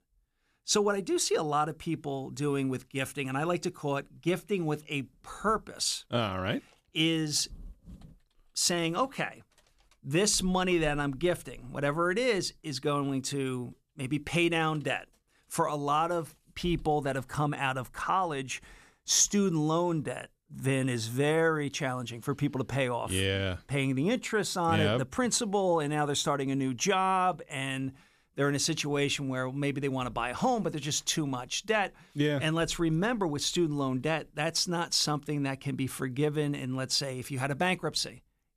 So, what I do see a lot of people doing with gifting, and I like to call it gifting with a purpose. All right. Saying, okay, this money that I'm gifting, whatever it is, is going to maybe pay down debt. For a lot of people that have come out of college, student loan debt then is very challenging for people to pay off. Yeah. Paying the interest on yep. it, the principal, and now they're starting a new job and they're in a situation where maybe they want to buy a home, but there's just too much debt. Yeah. And let's remember with student loan debt, that's not something that can be forgiven in let's say if you had a bankruptcy.